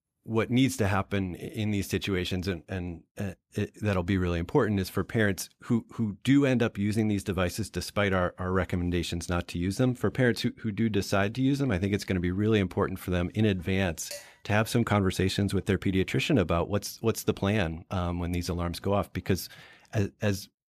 What needs to happen in these situations, and, and uh, it, that'll be really important, is for parents who who do end up using these devices despite our, our recommendations not to use them, for parents who, who do decide to use them, I think it's going to be really important for them in advance to have some conversations with their pediatrician about what's what's the plan um, when these alarms go off. Because as, as